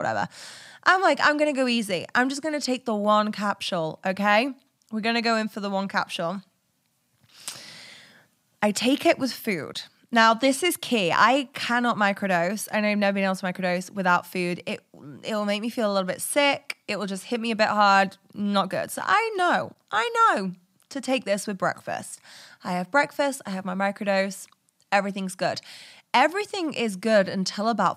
I'm like I'm gonna go easy I'm just gonna take the one capsule okay we're gonna go in for the one capsule I take it with food now this is key I cannot microdose I know nobody else microdose without food it it will make me feel a little bit sick. It will just hit me a bit hard. Not good. So I know, I know to take this with breakfast. I have breakfast. I have my microdose. Everything's good. Everything is good until